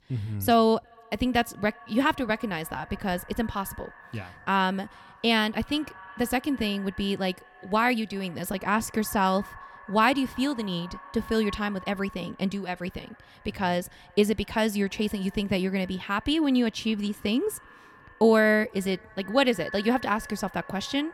Mm-hmm. So i think that's rec- you have to recognize that because it's impossible yeah um, and i think the second thing would be like why are you doing this like ask yourself why do you feel the need to fill your time with everything and do everything because is it because you're chasing you think that you're going to be happy when you achieve these things or is it like what is it like you have to ask yourself that question